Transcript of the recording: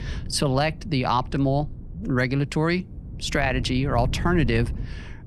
select the optimal regulatory strategy or alternative